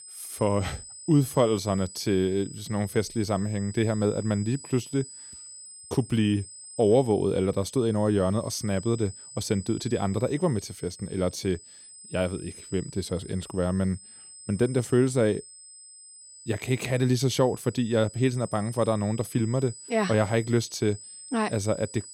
for udfoldelserne til sådan nogle festlige sammenhænge. Det her med, at man lige pludselig kunne blive overvåget, eller der stod en over hjørnet og snappede det, og sendte det til de andre, der ikke var med til festen, eller til, jeg ved ikke, hvem det så end skulle være, men, men den der følelse af, jeg kan ikke have det lige så sjovt, fordi jeg hele tiden er bange for, at der er nogen, der filmer det, ja. og jeg har ikke lyst til Nej. Altså, at det